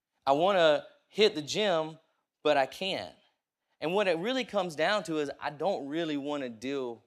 I want to hit the gym, but I can't. And what it really comes down to is I don't really want to deal